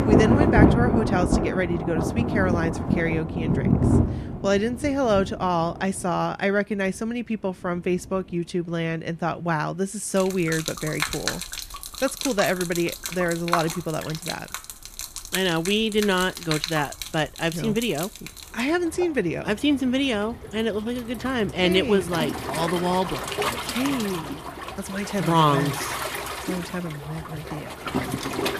We then went back to our hotels to get ready to go to Sweet Caroline's for karaoke and drinks. While I didn't say hello to all, I saw I recognized so many people from Facebook, YouTube land, and thought, wow, this is so weird but very cool. That's cool that everybody, there's a lot of people that went to that. I know. We did not go to that, but I've no. seen video. I haven't seen video. I've seen some video, and it looked like a good time. Hey. And it was like wall-to-wall blockheads. Hey. That's my type Thronged. of event. That's my type of event right there.